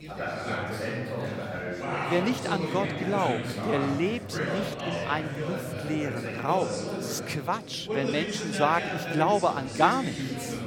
Wer nicht an Gott glaubt, der lebt nicht in einem luftleeren Raum. Es ist Quatsch, wenn Menschen sagen, ich glaube an gar nichts.